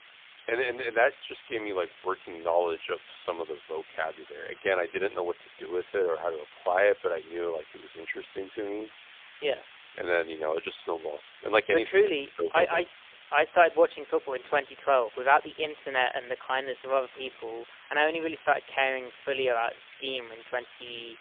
and, and, and, and that just gave me like working knowledge of some of the vocabulary. Again, I didn't know what to do with it or how to apply it, but I knew like it was interesting to me. Yeah. And then you know it just snowballs. And like but anything, truly, it's I, I I started watching football in twenty twelve without the internet and the kindness of other people. And I only really started caring fully about scheme in twenty